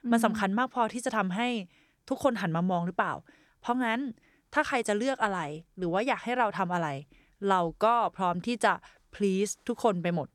มันสําคัญมากพอที่จะทําให้ทุกคนหันมามองหรือเปล่าเพราะงั้นถ้าใครจะเลือกอะไรหรือว่าอยากให้เราทําอะไรเราก็พร้อมที่จะ please ทุกคนไปหมด